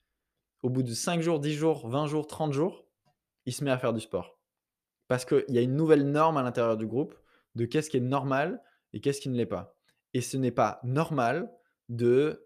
au bout de 5 jours, 10 jours, 20 jours, 30 jours, il se met à faire du sport. Parce qu'il y a une nouvelle norme à l'intérieur du groupe de qu'est-ce qui est normal et qu'est-ce qui ne l'est pas. Et ce n'est pas normal de